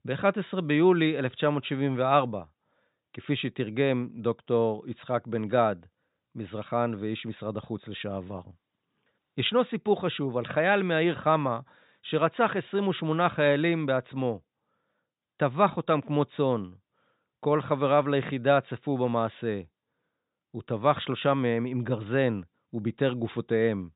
ב-11 ביולי 1974, כפי שתרגם דוקטור יצחק בן גד, מזרחן ואיש משרד החוץ לשעבר. ישנו סיפור חשוב על חייל מהעיר חמה שרצח 28 חיילים בעצמו. טבח אותם כמו צאן. כל חבריו ליחידה צפו במעשה. הוא טבח שלושה מהם עם גרזן וביטר גופותיהם.